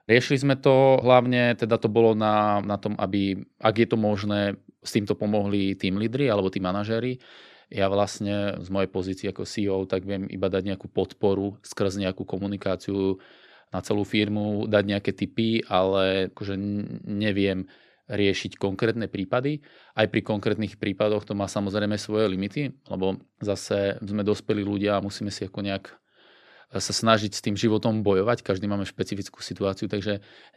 riešili sme to hlavne, teda to bolo na, na tom, aby ak je to možné, s týmto pomohli tým lídry alebo tí manažéri. Ja vlastne z mojej pozície ako CEO tak viem iba dať nejakú podporu skrz nejakú komunikáciu na celú firmu, dať nejaké tipy, ale akože neviem riešiť konkrétne prípady. Aj pri konkrétnych prípadoch to má samozrejme svoje limity, lebo zase sme dospelí ľudia a musíme si ako nejak sa snažiť s tým životom bojovať. Každý máme špecifickú situáciu, takže